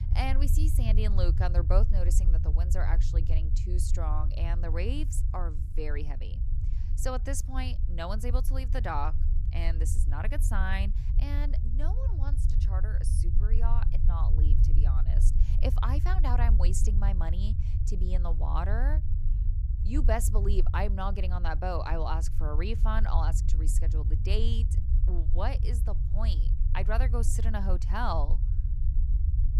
And we see Sandy and Luca, and they're both noticing that the winds are actually getting too strong and the waves are very heavy. So at this point, no one's able to leave the dock. And this is not a good sign. And no one wants to charter a super yacht and not leave, to be honest. If I found out I'm wasting my money to be in the water, you best believe I'm not getting on that boat. I will ask for a refund, I'll ask to reschedule the date. What is the point? I'd rather go sit in a hotel